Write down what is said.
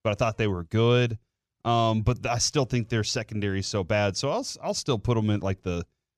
but I thought they were good. Um, but I still think they're secondary so bad. So I'll I'll still put them in like the